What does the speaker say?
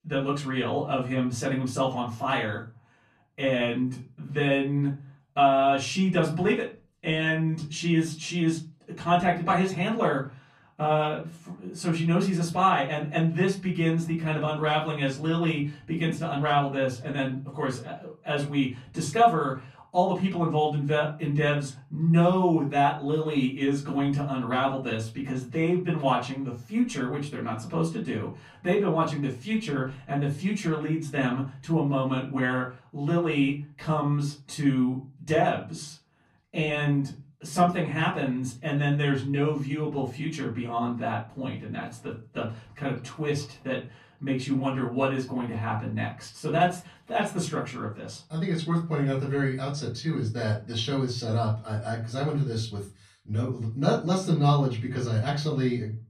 that looks real of him setting himself on fire, and then uh, she doesn't believe it, and she is she is contacted by his handler uh so she knows he's a spy and and this begins the kind of unraveling as lily begins to unravel this and then of course as we discover all the people involved in, ve- in dev's know that lily is going to unravel this because they've been watching the future which they're not supposed to do they've been watching the future and the future leads them to a moment where lily comes to dev's and something happens and then there's no viewable future beyond that point and that's the the kind of twist that makes you wonder what is going to happen next so that's that's the structure of this i think it's worth pointing out at the very outset too is that the show is set up i because I, I went to this with no not less than knowledge because i accidentally